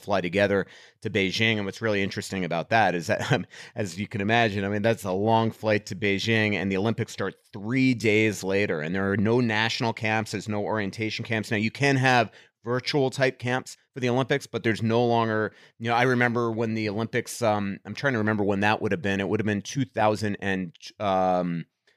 fly together to Beijing. And what's really interesting about that is that, um, as you can imagine, I mean, that's a long flight to Beijing, and the Olympics start three days later, and there are no national camps, there's no orientation camps. Now, you can have virtual type camps for the olympics but there's no longer you know i remember when the olympics um i'm trying to remember when that would have been it would have been 2000 and um